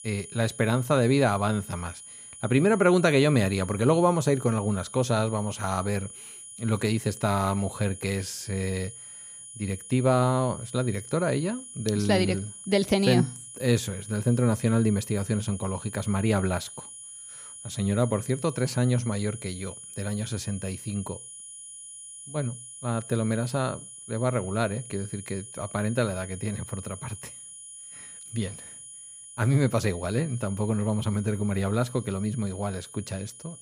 eh, la esperanza de vida avanza más. La primera pregunta que yo me haría, porque luego vamos a ir con algunas cosas, vamos a ver lo que dice esta mujer que es eh, directiva, es la directora ella, del, dir- del CENIA. Cen- Eso es, del Centro Nacional de Investigaciones Oncológicas, María Blasco. La señora, por cierto, tres años mayor que yo, del año 65. Bueno, la telomerasa le va a regular, ¿eh? quiero decir que aparenta la edad que tiene, por otra parte. Bien. A mí me pasa igual, ¿eh? tampoco nos vamos a meter con María Blasco, que lo mismo, igual, escucha esto